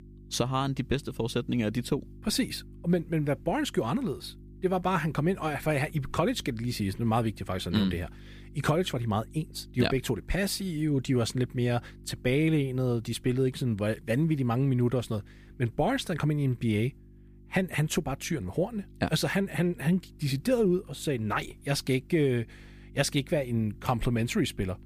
så har han de bedste forudsætninger af de to. Præcis. Og men, men hvad Borgens gjorde anderledes, det var bare, at han kom ind, og jeg, for jeg havde, i college skal det lige sige, det er meget vigtigt faktisk at mm. nævne det her. I college var de meget ens. De var ja. begge to det passive, de var sådan lidt mere tilbagelænede, de spillede ikke sådan vanvittigt mange minutter og sådan noget. Men da der han kom ind i NBA, han, han tog bare tyren med hornene. Ja. Altså han, han, han gik decideret ud og sagde, nej, jeg skal ikke, jeg skal ikke være en complimentary spiller.